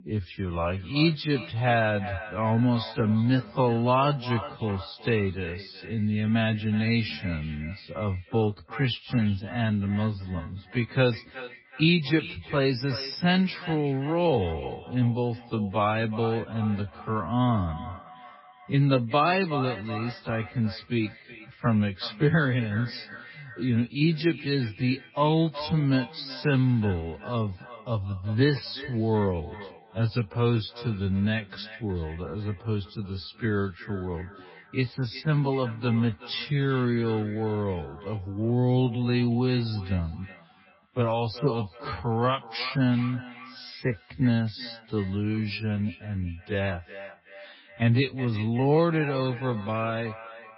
if you like, egypt had almost a mythological status in the imaginations of both christians and muslims because egypt plays a central role in both the bible and the quran. in the bible, at least, i can speak from experience. you know, egypt is the ultimate symbol of, of this world as opposed to the next world, as opposed to the spiritual world. it's a symbol of the material world, of worldly wisdom, but also of corruption, sickness, delusion, and death. And it was lorded over by